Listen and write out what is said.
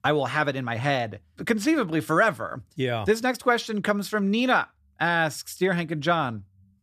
I will have it in my head, conceivably forever. Yeah. This next question comes from Nina asks Dear Hank and John,